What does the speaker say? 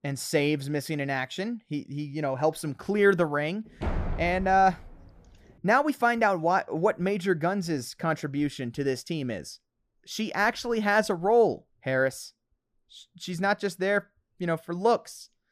and saves missing in action he he, you know helps him clear the ring and uh now we find out what what major guns' contribution to this team is she actually has a role harris she's not just there you know for looks